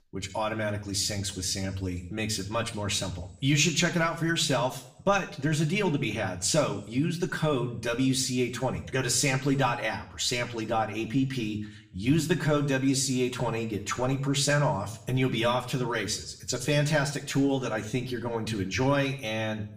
which automatically syncs with Sampley, makes it much more simple. You should check it out for yourself. But there's a deal to be had. So use the code WCA20. Go to sampley.app or sampley.app. Use the code WCA20, get 20% off, and you'll be off to the races. It's a fantastic tool that I think you're going to enjoy and